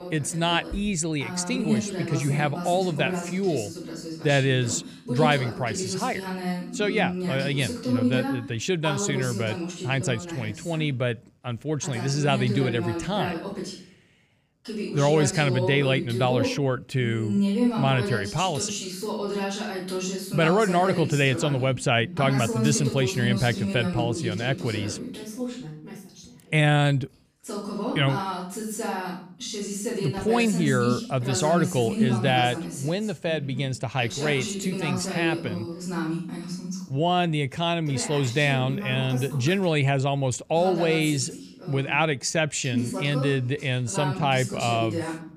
it's not easily extinguished because you have all of that fuel that is driving prices higher. So yeah, again, you know that they should have done it sooner, but hindsight's twenty twenty. But unfortunately, this is how they do it every time. They're always kind of a day late and a dollar short to monetary policy. But I wrote an article today, it's on the website, talking about the disinflationary impact of Fed policy on equities. And, you know, the point here of this article is that when the Fed begins to hike rates, two things happen. One, the economy slows down and generally has almost always without exception, ended in some type of,